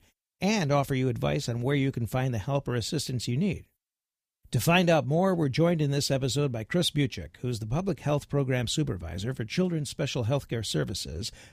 and offer you advice on where you can find the help or assistance you need to find out more we're joined in this episode by chris Buchik, who's the public health program supervisor for children's special healthcare services